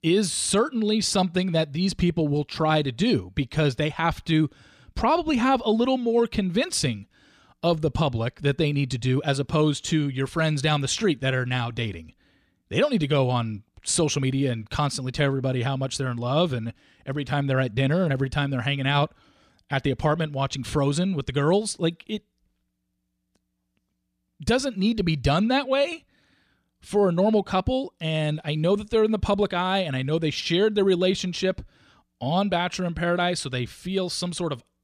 Is certainly something that these people will try to do because they have to probably have a little more convincing of the public that they need to do as opposed to your friends down the street that are now dating. They don't need to go on social media and constantly tell everybody how much they're in love and every time they're at dinner and every time they're hanging out at the apartment watching Frozen with the girls. Like it doesn't need to be done that way for a normal couple and I know that they're in the public eye and I know they shared their relationship on Bachelor in Paradise so they feel some sort of